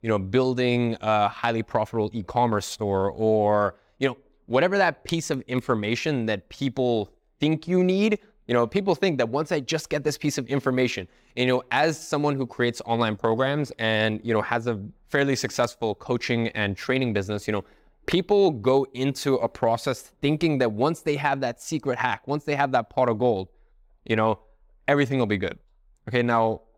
you know building a highly profitable e-commerce store, or you know whatever that piece of information that people think you need. You know people think that once I just get this piece of information. You know as someone who creates online programs and you know has a fairly successful coaching and training business. You know people go into a process thinking that once they have that secret hack, once they have that pot of gold, you know everything will be good. Okay, now